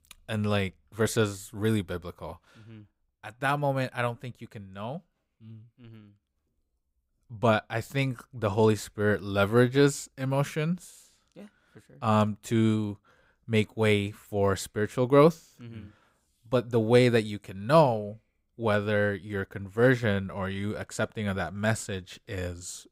and like versus really biblical. Mm-hmm. At that moment, I don't think you can know, mm-hmm. but I think the Holy Spirit leverages emotions, yeah, for sure. um, to make way for spiritual growth. Mm-hmm. But the way that you can know whether your conversion or you accepting of that message is